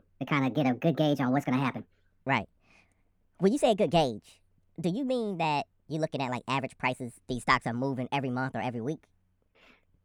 to kind of get a good gauge on what's going to happen. Right. When you say a good gauge, do you mean that you're looking at like average prices these stocks are moving every month or every week?